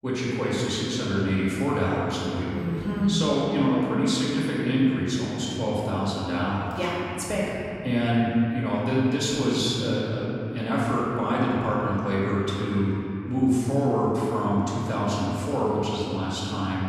which equates to $684 a week. Mm-hmm. So, you know, a pretty significant increase, almost $12,000. Yeah, it's big. And, you know, th- this was uh, uh, an effort by the Department of Labor to move forward from 2004, which is the last time